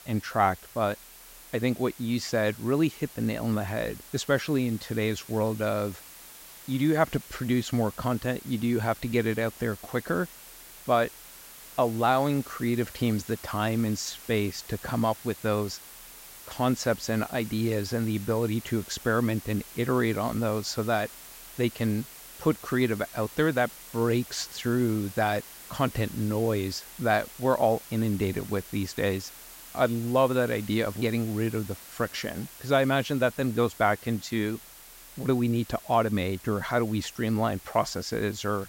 and tracked. But I think what you said really hit the nail on the head, especially in today's world of you do have to produce more content, you do have to get it out there quicker. But allowing creative teams the time and space to come up with those concepts and ideas and the ability to experiment and iterate on those so that they can put creative out there that. Breaks through that content noise that we're all inundated with these days. I love that idea of getting rid of the friction because I imagine that then goes back into what do we need to automate or how do we streamline processes or